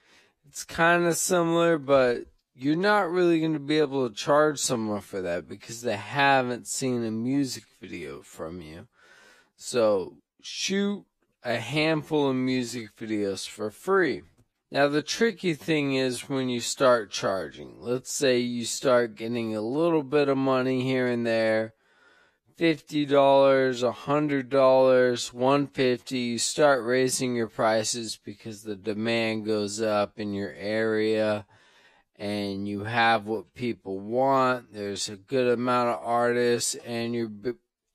it's kind of similar. But you're not really gonna be able to charge someone for that because they haven't seen a music video from you. So shoot a handful of music videos for free. Now, the tricky thing is when you start charging. Let's say you start getting a little bit of money here and there $50, $100, $150. You start raising your prices because the demand goes up in your area and you have what people want. There's a good amount of artists and you're